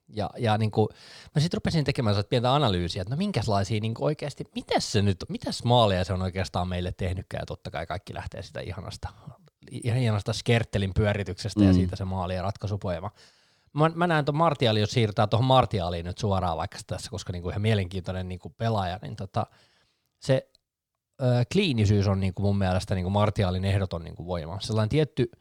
Ja, ja niin kuin, mä sitten rupesin tekemään sitä pientä analyysiä, että no minkälaisia niin oikeasti, mitä se nyt, mitäs maalia se on oikeastaan meille tehnytkään, Ja totta kai kaikki lähtee sitä ihanasta, ihanasta skertelin pyörityksestä mm-hmm. ja siitä se maali ja ratkaisupoema. Mä, mä, näen tuon jos siirtää tuohon Martialiin nyt suoraan vaikka tässä, koska niinku ihan mielenkiintoinen niinku pelaaja, niin tota, se öö, kliinisyys on niinku mun mielestä niinku Martialin ehdoton niinku voima. Sellain tietty,